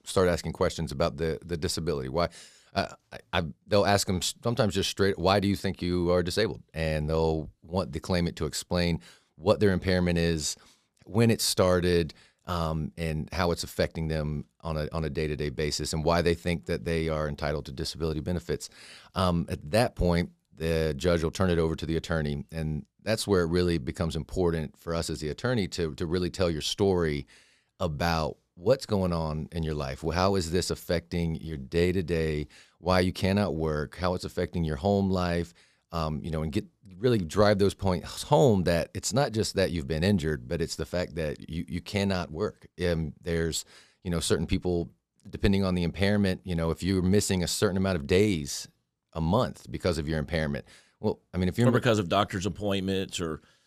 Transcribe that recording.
start asking questions about the the disability why uh, I, I, they'll ask them sometimes just straight why do you think you are disabled and they'll want the claimant to explain what their impairment is when it started um, and how it's affecting them on a, on a day-to-day basis and why they think that they are entitled to disability benefits um, at that point the judge will turn it over to the attorney and that's where it really becomes important for us as the attorney to, to really tell your story about what's going on in your life. how is this affecting your day-to-day, why you cannot work, how it's affecting your home life, um, you know, and get really drive those points home that it's not just that you've been injured, but it's the fact that you, you cannot work. And there's, you know, certain people, depending on the impairment, you know, if you're missing a certain amount of days a month because of your impairment, well i mean if you're or because med- of doctors appointments or